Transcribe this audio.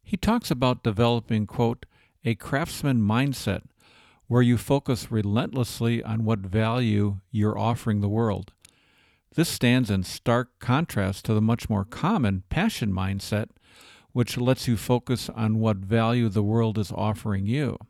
He talks about developing, quote, a craftsman mindset where you focus relentlessly on what value you're offering the world. This stands in stark contrast to the much more common passion mindset which lets you focus on what value the world is offering you.